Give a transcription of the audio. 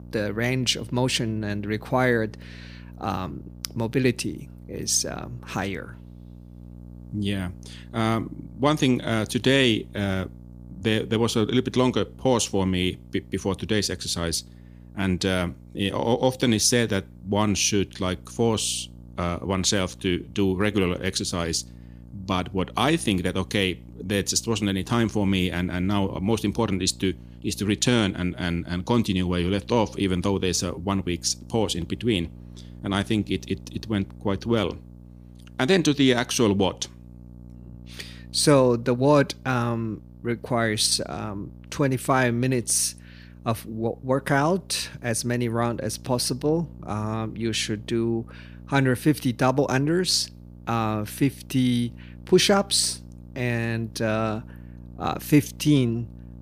the range of motion and required. Um, mobility is um, higher. Yeah. Um, one thing uh, today, uh, there, there was a little bit longer pause for me b- before today's exercise, and uh, it o- often it's said that one should like force uh, oneself to do regular exercise. But what I think that okay, there just wasn't any time for me, and, and now most important is to is to return and, and and continue where you left off, even though there's a one week's pause in between. And I think it, it, it went quite well. And then to the actual what? So the what um, requires um, 25 minutes of wo- workout, as many rounds as possible. Um, you should do 150 double unders, uh, 50 push ups, and uh, uh, 15